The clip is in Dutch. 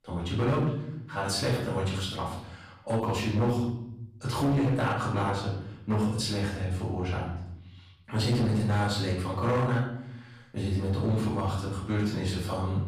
dan word je beloond. Gaat het slecht, dan word je gestraft. Ook als je nog het goede hebt aangeblazen, nog het slechte hebt veroorzaakt. We zitten met de nasleep van corona, we zitten met de onverwachte gebeurtenissen van